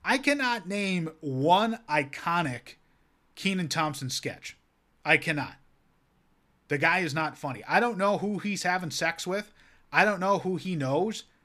I cannot name one iconic Keenan Thompson sketch. I cannot. The guy is not funny. I don't know who he's having sex with, I don't know who he knows,